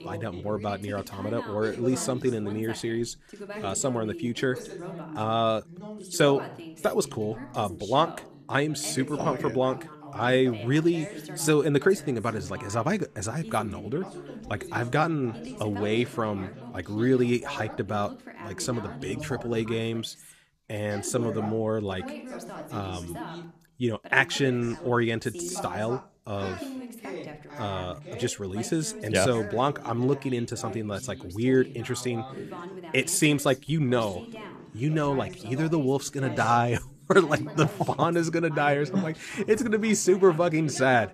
Find out more about Near Automata, or at least something in the Near series, uh, somewhere in the future. Uh, so that was cool. Uh, Blanc, I am super pumped oh, yeah. for Blanc. I really so. And the crazy thing about it is, like as I as I have gotten older, like I've gotten away from like really hyped about like some of the big AAA games, and some of the more like um you know action oriented style of. Of uh, just releases, and yeah. so Blanc I'm looking into something that's like weird, interesting. It seems like you know you know like either the wolf's gonna die or like the fawn is gonna die or something like it's gonna be super fucking sad,